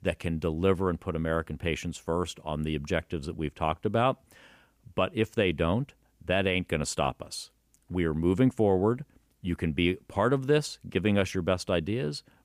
that can deliver and put American patients first on the objectives that we've talked about but if they don't, that ain't going to stop us. We are moving forward. You can be part of this, giving us your best ideas,